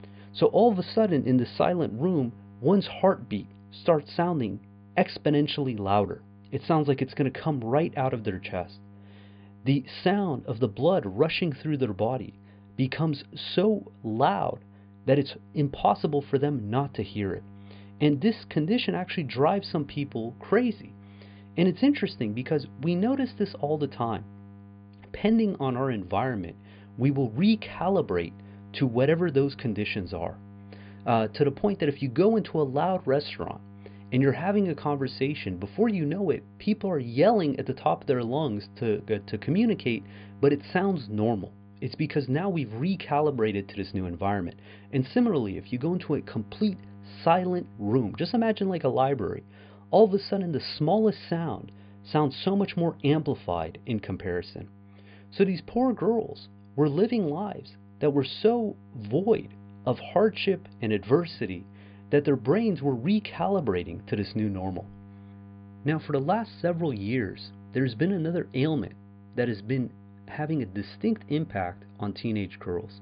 So, all of a sudden, in the silent room, one's heartbeat starts sounding exponentially louder. It sounds like it's gonna come right out of their chest. The sound of the blood rushing through their body becomes so loud that it's impossible for them not to hear it. And this condition actually drives some people crazy. And it's interesting because we notice this all the time. Depending on our environment, we will recalibrate to whatever those conditions are. Uh, to the point that if you go into a loud restaurant and you're having a conversation, before you know it, people are yelling at the top of their lungs to, uh, to communicate, but it sounds normal. It's because now we've recalibrated to this new environment. And similarly, if you go into a complete silent room, just imagine like a library, all of a sudden the smallest sound sounds so much more amplified in comparison. So, these poor girls were living lives that were so void of hardship and adversity that their brains were recalibrating to this new normal. Now, for the last several years, there's been another ailment that has been having a distinct impact on teenage girls,